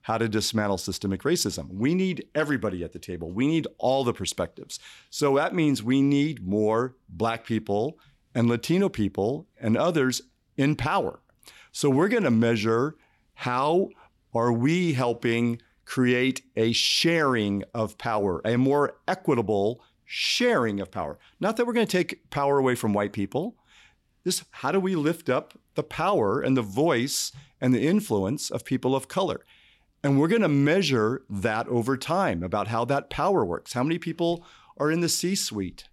how to dismantle systemic racism we need everybody at the table we need all the perspectives so that means we need more black people and latino people and others in power so we're going to measure how are we helping create a sharing of power a more equitable sharing of power not that we're going to take power away from white people this how do we lift up the power and the voice and the influence of people of color and we're going to measure that over time about how that power works how many people are in the c-suite